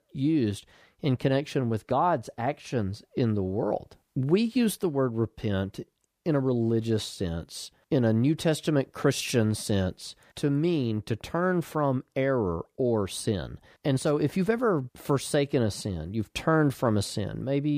used in connection with God's actions in the world? We use the word repent in a religious sense, in a New Testament Christian sense, to mean to turn from error or sin. And so, if you've ever forsaken a sin, you've turned from a sin, maybe